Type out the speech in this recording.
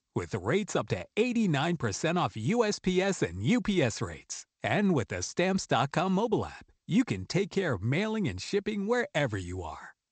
With rates up to 89% off USPS and UPS rates. And with the Stamps.com mobile app, you can take care of mailing and shipping wherever you are.